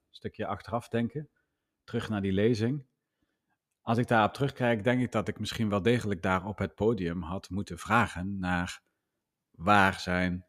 stukje achteraf denken, terug naar die lezing. Als ik daarop terugkijk, denk ik dat ik misschien wel degelijk daar op het podium had moeten vragen naar waar zijn